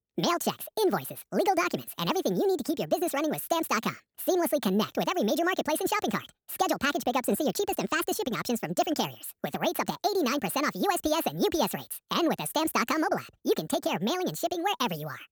Mail checks, invoices, legal documents, and everything you need to keep your business running with Stamps.com seamlessly connect with every major marketplace and shopping cart. Schedule package pickups and see your cheapest and fastest shipping options from different carriers with rates up to 89% off USPS and UPS rates. And with the stamps.com mobile app, you can take care of mailing and shipping wherever you are.